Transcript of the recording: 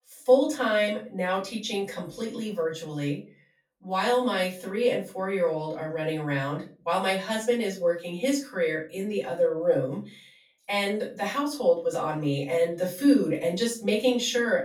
Full time, now teaching completely virtually, while my three and four year old are running around, while my husband is working his career in the other room. And the household was on me, and the food, and just making sure